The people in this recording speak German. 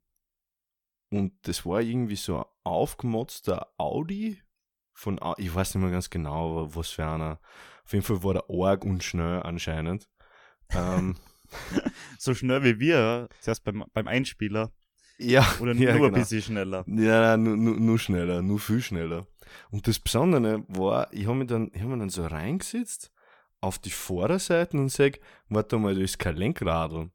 und das war irgendwie so ein aufgemotzter Audi von, ich weiß nicht mehr ganz genau, was für einer. Auf jeden Fall war der arg und schnell anscheinend. Um, so schnell wie wir, erst beim beim Einspieler. Ja. Oder nur ja, genau. ein bisschen schneller. Ja, nur nu, nu schneller, nur viel schneller. Und das Besondere war, ich habe mich dann, ich hab mich dann so reingesetzt auf die Vorderseiten und sage, warte mal, du ist kein Lenkradl.